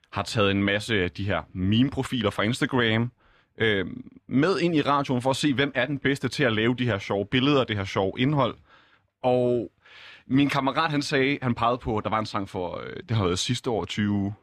har taget en masse de her meme-profiler fra Instagram med ind i radioen for at se, hvem er den bedste til at lave de her sjove billeder og det her sjove indhold. Og min kammerat, han sagde, han pegede på, at der var en sang for det har været sidste år,